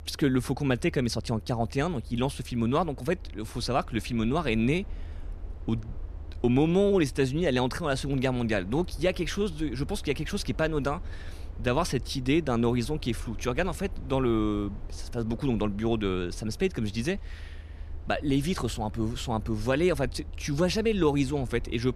que le Faucon Maltais même, est sorti en 41, donc il lance le film au noir. Donc en fait, il faut savoir que le film au noir est né au, au moment où les États-Unis allaient entrer dans la Seconde Guerre mondiale. Donc il quelque chose. De, je pense qu'il y a quelque chose qui est pas anodin d'avoir cette idée d'un horizon qui est flou. Tu regardes en fait dans le... Ça se passe beaucoup donc, dans le bureau de Sam Spade, comme je disais, bah, les vitres sont un, peu, sont un peu voilées. En fait, tu, tu vois jamais l'horizon, en fait. Et je